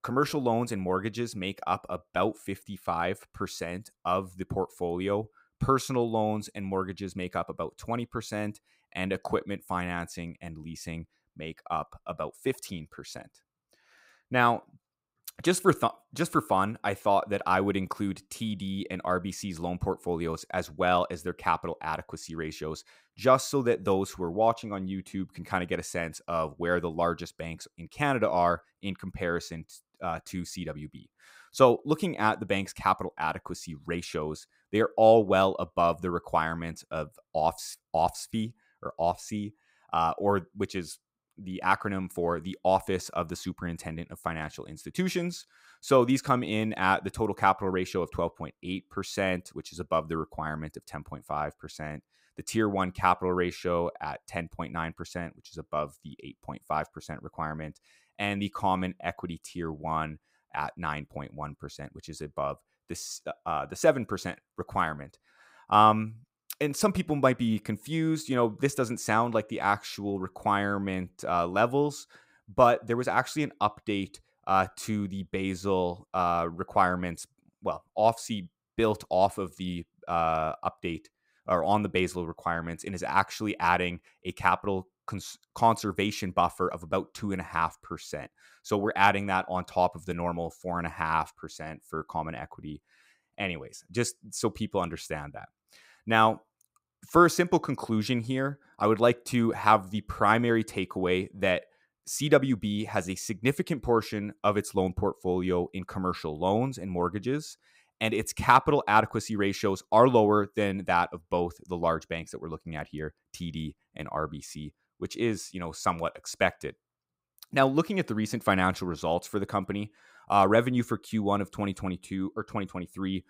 commercial loans and mortgages make up about 55% of the portfolio, personal loans and mortgages make up about 20% and equipment financing and leasing make up about 15%. Now just for th- just for fun i thought that i would include td and rbc's loan portfolios as well as their capital adequacy ratios just so that those who are watching on youtube can kind of get a sense of where the largest banks in canada are in comparison t- uh, to cwb so looking at the banks capital adequacy ratios they are all well above the requirements of offs off- fee or OFSI, uh, or which is the acronym for the Office of the Superintendent of Financial Institutions. So these come in at the total capital ratio of twelve point eight percent, which is above the requirement of ten point five percent. The tier one capital ratio at ten point nine percent, which is above the eight point five percent requirement, and the common equity tier one at nine point one percent, which is above this uh, the seven percent requirement. Um, and some people might be confused. You know, this doesn't sound like the actual requirement uh, levels, but there was actually an update uh, to the Basel uh, requirements. Well, OffSea built off of the uh, update or on the Basel requirements, and is actually adding a capital cons- conservation buffer of about two and a half percent. So we're adding that on top of the normal four and a half percent for common equity. Anyways, just so people understand that. Now for a simple conclusion here i would like to have the primary takeaway that cwb has a significant portion of its loan portfolio in commercial loans and mortgages and its capital adequacy ratios are lower than that of both the large banks that we're looking at here td and rbc which is you know somewhat expected now looking at the recent financial results for the company uh, revenue for q1 of 2022 or 2023